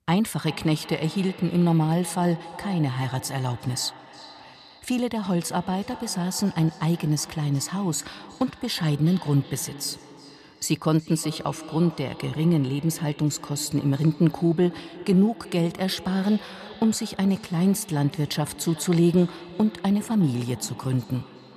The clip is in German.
Einfache Knechte erhielten im Normalfall keine Heiratserlaubnis. Viele der Holzarbeiter besaßen ein eigenes kleines Haus und bescheidenen Grundbesitz. Sie konnten sich aufgrund der geringen Lebenshaltungskosten im Rindenkobel genug Geld ersparen, um sich eine Kleinstlandwirtschaft zuzulegen und eine Familie zu gründen.